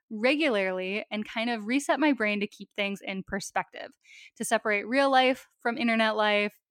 regularly and kind of reset my brain to keep things in perspective to separate real life from internet life